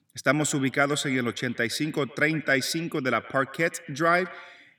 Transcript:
Estamos ubicados en el 8535 de la Parquette Drive,